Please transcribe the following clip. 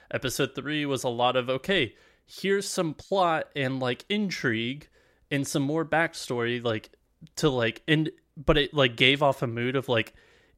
Episode three was a lot of okay, here's some plot and like intrigue. In some more backstory, like to like, and but it like gave off a mood of like,